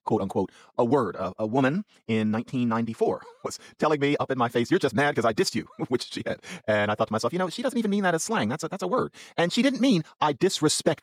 "quote unquote" a word of a woman in nineteen ninety four. Was telling me up in my face, you're just mad because I dissed you, which she had. And I thought to myself, you know, she doesn't even mean that as slang. That's a, that's a word. And she didn't mean I